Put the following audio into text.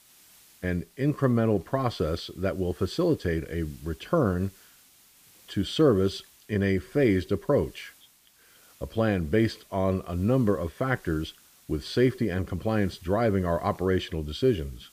an incremental process that will facilitate a return to service in a phased approach. A plan based on a number of factors, with safety and compliance driving our operational decisions,